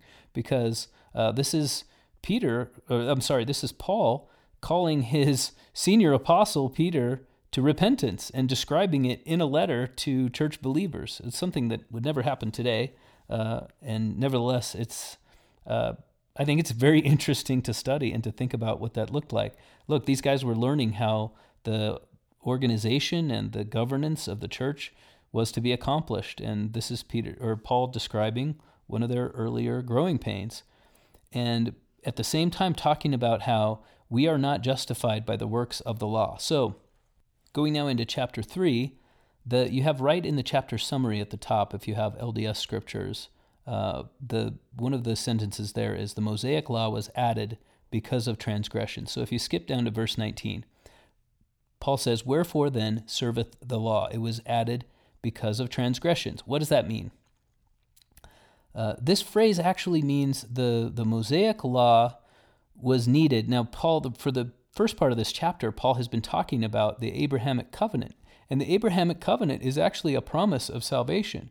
because uh, this is Peter, or, I'm sorry, this is Paul calling his senior apostle Peter to repentance and describing it in a letter to church believers. It's something that would never happen today. Uh, and nevertheless it's uh, i think it's very interesting to study and to think about what that looked like look these guys were learning how the organization and the governance of the church was to be accomplished and this is peter or paul describing one of their earlier growing pains and at the same time talking about how we are not justified by the works of the law so going now into chapter three the, you have right in the chapter summary at the top. If you have LDS scriptures, uh, the one of the sentences there is the Mosaic law was added because of transgressions. So if you skip down to verse nineteen, Paul says, "Wherefore then serveth the law? It was added because of transgressions." What does that mean? Uh, this phrase actually means the the Mosaic law was needed. Now, Paul the, for the first part of this chapter, Paul has been talking about the Abrahamic covenant and the abrahamic covenant is actually a promise of salvation.